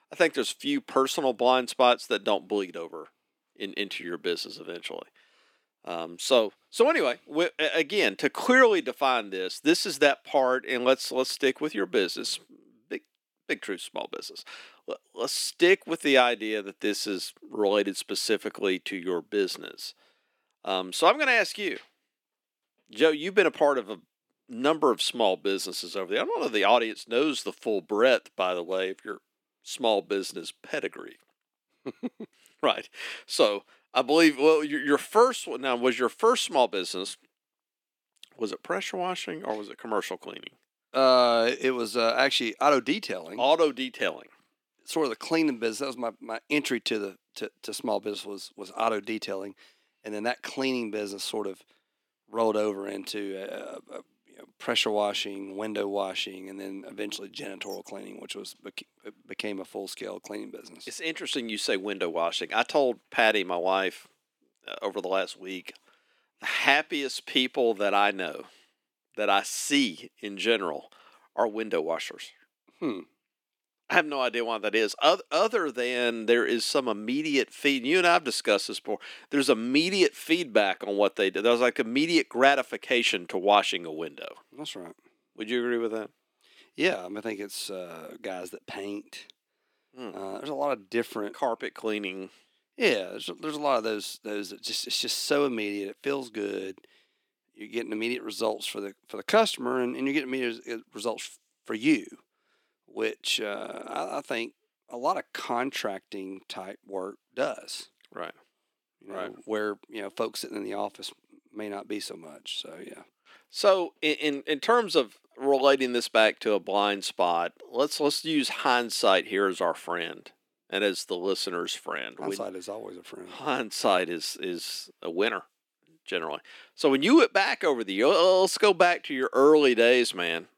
I think there's few personal blind spots that don't bleed over in, into your business eventually. Um, so, so anyway, we, again, to clearly define this, this is that part and let's, let's stick with your business. Big truth, small business. Let's stick with the idea that this is related specifically to your business. Um, so I'm going to ask you, Joe. You've been a part of a number of small businesses over there. I don't know if the audience knows the full breadth, by the way, of your small business pedigree. right. So I believe. Well, your first one now was your first small business. Was it pressure washing or was it commercial cleaning? Uh, it was uh, actually auto detailing. Auto detailing, sort of the cleaning business. That was my, my entry to the to, to small business was was auto detailing, and then that cleaning business sort of rolled over into a, a, a, you know, pressure washing, window washing, and then eventually janitorial cleaning, which was bec- became a full scale cleaning business. It's interesting you say window washing. I told Patty, my wife, uh, over the last week, the happiest people that I know. That I see in general are window washers. Hmm. I have no idea why that is. Other than there is some immediate feed. You and I have discussed this before. There's immediate feedback on what they do. There's like immediate gratification to washing a window. That's right. Would you agree with that? Yeah, I think it's uh, guys that paint. Hmm. Uh, there's a lot of different carpet cleaning. Yeah, there's a, there's a lot of those. Those that just it's just so immediate. It feels good. You're getting immediate results for the for the customer, and, and you're getting immediate results for you, which uh, I, I think a lot of contracting type work does. Right, you right. Know, where you know folks sitting in the office may not be so much. So yeah. So in in terms of relating this back to a blind spot, let's let's use hindsight here as our friend and as the listeners' friend. Hindsight We'd, is always a friend. Hindsight is is a winner generally so when you went back over the year oh, let's go back to your early days man